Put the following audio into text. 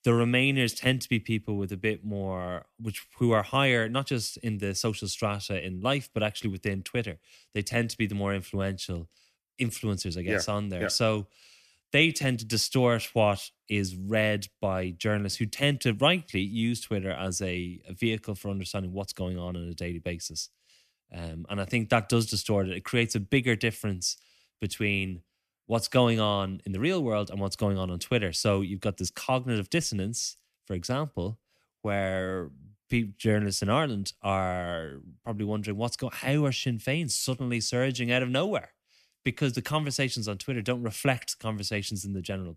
the remainers tend to be people with a bit more, which who are higher, not just in the social strata in life, but actually within Twitter. They tend to be the more influential influencers, I guess, yeah, on there. Yeah. So they tend to distort what is read by journalists who tend to rightly use Twitter as a, a vehicle for understanding what's going on on a daily basis. Um, and I think that does distort it, it creates a bigger difference between what's going on in the real world and what's going on on Twitter. So you've got this cognitive dissonance, for example, where people, journalists in Ireland are probably wondering, what's going, how are Sinn Féin suddenly surging out of nowhere? Because the conversations on Twitter don't reflect conversations in the general